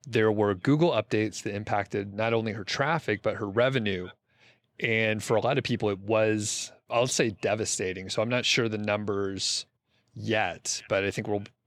there were Google updates that impacted not only her traffic but her revenue, and for a lot of people, it was I'll say devastating. So I'm not sure the numbers yet, but I think we're